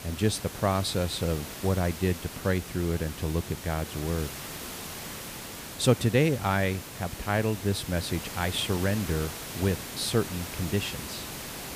and just the process of what I did to pray through it and to look at God's Word. So today I have titled this message, I Surrender." with certain conditions